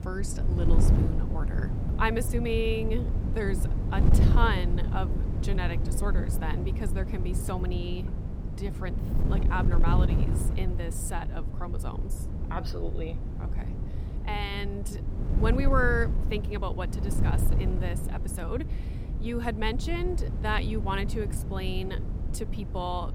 first little spoon order. i'm assuming there's a ton of genetic disorders then because there can be so many different like abnormalities in this set of chromosomes absolutely okay and. When we were thinking about what to discuss in this episode, you had mentioned that you wanted to explain to people